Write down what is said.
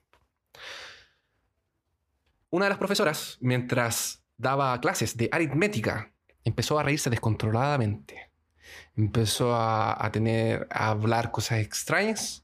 una de las profesoras mientras daba clases de aritmética empezó a reírse descontroladamente empezó a, a tener a hablar cosas extrañas